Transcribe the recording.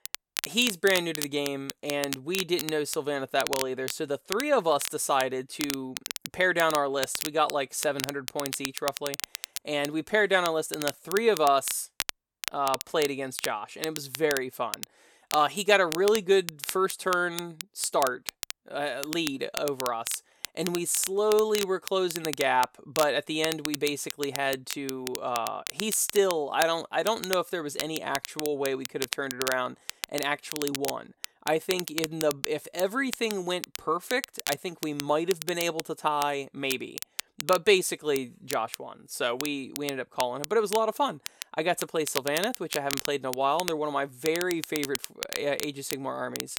he's brand new to the game and we didn't know sylvaneth that well either so the three of us decided to pare down our lists. we got like 700 points each roughly and we pared down our list and the three of us uh played against Josh and it was very fun. Uh he got a really good first turn start uh, lead over us and we slowly were closing the gap but at the end we basically had to uh he still I don't I don't know if there was any actual way we could have turned it around and actually won. I think in the if everything went perfect I think we might have been able to tie maybe but basically Josh won. So we, we ended up calling it, but it was a lot of fun. I got to play Sylvaneth, which I haven't played in a while and they're one of my very favorite uh, Age of Sigmar armies.